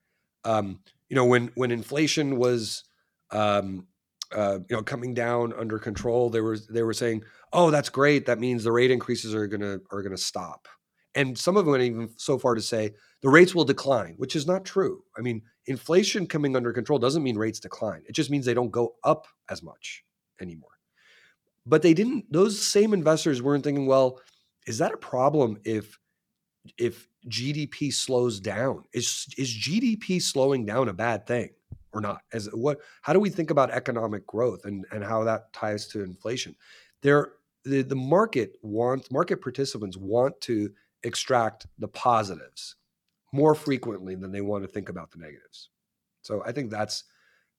you know when when inflation was um, uh, you know coming down under control they were they were saying oh that's great that means the rate increases are going to are going to stop and some of them went even so far to say the rates will decline which is not true i mean inflation coming under control doesn't mean rates decline it just means they don't go up as much anymore but they didn't those same investors weren't thinking well is that a problem if if gdp slows down is is gdp slowing down a bad thing or not as what how do we think about economic growth and, and how that ties to inflation there the, the market wants market participants want to extract the positives more frequently than they want to think about the negatives. So I think that's